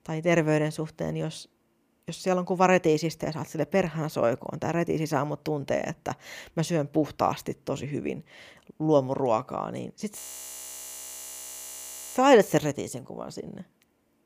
Tai terveyden suhteen, jos, jos siellä on kuva retiisistä ja saat sille perhansoikoon, soikoon, tai retiisi saa mut tuntee, että mä syön puhtaasti tosi hyvin luomuruokaa, niin sit sä laitat sen kuvan sinne.